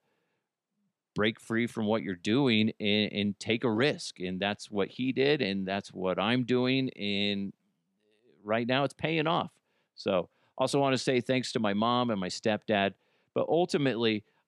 break free from what you're doing and, and take a risk and that's what he did and that's what i'm doing and right now it's paying off so also want to say thanks to my mom and my stepdad but ultimately